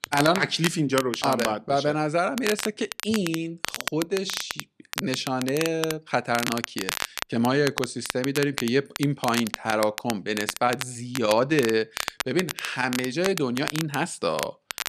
الان اکلیف اینجا روشن آره. و به نظرم میرسه که این خودش نشانه خطرناکیه که ما یه اکوسیستمی داریم که این پایین تراکم به نسبت زیاده ببین همه جای دنیا این هست